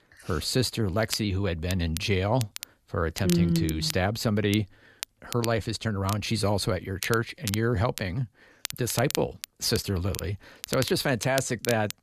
her sister lexi who had been in jail for attempting mm-hmm. to stab somebody her life is turned around. She's also at your church and you're helping disciple Sister Lily. So it's just fantastic that